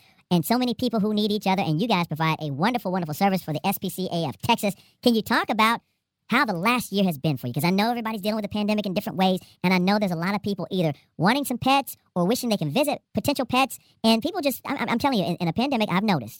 and so many people who need each other, and you guys provide a wonderful, wonderful service for the SPCA of Texas. Can you talk about how the last year has been for you? Because I know everybody's dealing with the pandemic in different ways, and I know there's a lot of people either wanting some pets or wishing they can visit. Potential pets. And people just, I'm, I'm telling you, in, in a pandemic, I've